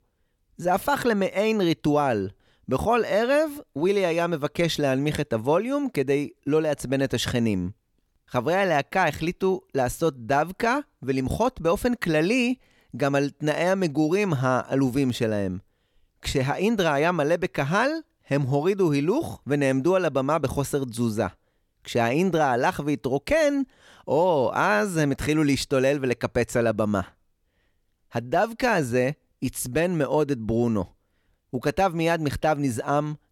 זה הפך למעין ריטואל. בכל ערב, ווילי היה מבקש להנמיך את הווליום כדי לא לעצבן את השכנים. חברי הלהקה החליטו לעשות דווקא ולמחות באופן כללי, גם על תנאי המגורים העלובים שלהם. כשהאינדרה היה מלא בקהל, הם הורידו הילוך ונעמדו על הבמה בחוסר תזוזה. כשהאינדרה הלך והתרוקן, או אז הם התחילו להשתולל ולקפץ על הבמה. הדווקא הזה עיצבן מאוד את ברונו. הוא כתב מיד מכתב נזעם